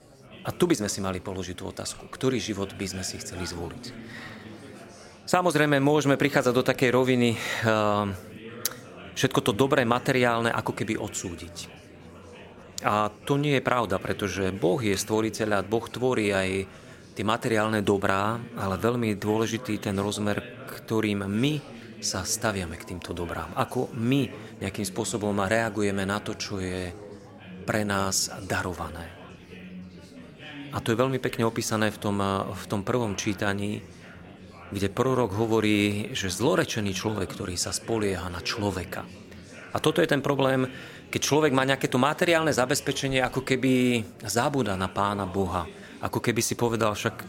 A tu by sme si mali položiť tú otázku, ktorý život by sme si chceli zvoliť. Samozrejme, môžeme prichádzať do takej roviny uh, všetko to dobré materiálne ako keby odsúdiť. A to nie je pravda, pretože Boh je stvoriteľ a Boh tvorí aj tie materiálne dobrá, ale veľmi dôležitý je ten rozmer, ktorým my sa staviame k týmto dobrám. Ako my nejakým spôsobom reagujeme na to, čo je pre nás darované. A to je veľmi pekne opísané v tom, v tom prvom čítaní kde prorok hovorí, že zlorečený človek, ktorý sa spolieha na človeka. A toto je ten problém, keď človek má nejaké to materiálne zabezpečenie, ako keby zábuda na pána Boha. Ako keby si povedal, však